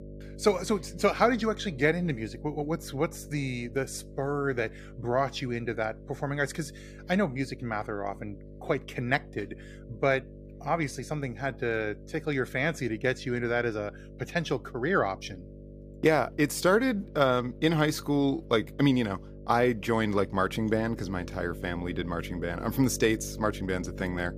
so so how did you actually get into music? What what's what's the the spur that brought you into that performing arts cuz I know music and math are often quite connected but obviously something had to tickle your fancy to get you into that as a potential career option. Yeah, it started um in high school like I mean, you know, i joined like marching band because my entire family did marching band i'm from the states marching bands a thing there